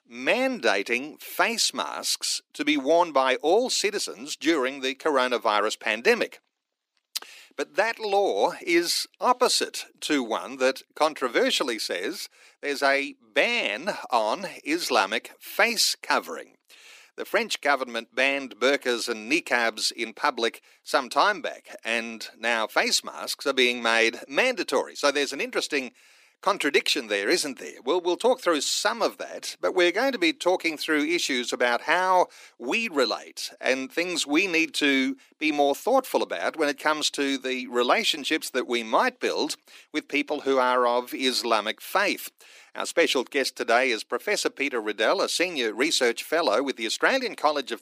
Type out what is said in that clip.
mandating face masks to be worn by all citizens during the coronavirus pandemic. But that law is opposite to one that controversially says there's a ban on Islamic face covering. The French government banned burqas and niqabs in public some time back and now face masks are being made mandatory. So there's an interesting Contradiction there, isn't there? Well, we'll talk through some of that, but we're going to be talking through issues about how we relate and things we need to be more thoughtful about when it comes to the relationships that we might build with people who are of Islamic faith. Our special guest today is Professor Peter Riddell, a Senior Research Fellow with the Australian College